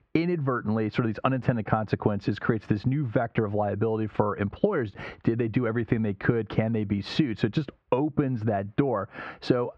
inadvertently, sort of these unintended consequences creates this new vector of liability for employers. Did they do everything they could? Can they be sued? So it just opens that door. So